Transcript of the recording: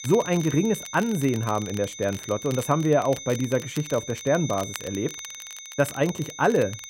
so ein geringes Ansehen haben in der Sternflotte und das haben wir ja auch bei dieser Geschichte auf der Sternbasis erlebt, dass eigentlich alle,